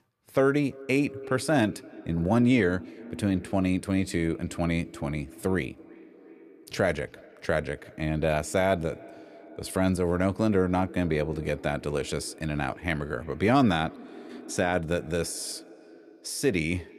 38% in one year between 2022 and 2023 tragic tragic and uh, sad that those friends over in oakland are not going to be able to get that delicious in and out hamburger but beyond that sad that this city